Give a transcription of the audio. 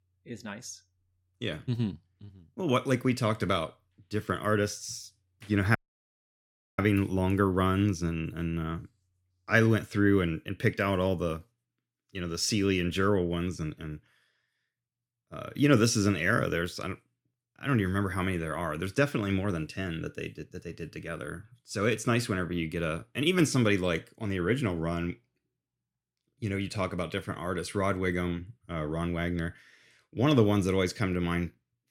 is nice yeah mm-hmm. Mm-hmm. well what like we talked about different artists you know having longer runs and and uh I went through and and picked out all the you know the Sealy and Gerald ones and and uh, you know this is an era there's I don't, I don't even remember how many there are there's definitely more than 10 that they did that they did together so it's nice whenever you get a and even somebody like on the original run you know you talk about different artists rod Wiggum, uh, ron Wagner one of the ones that always come to mind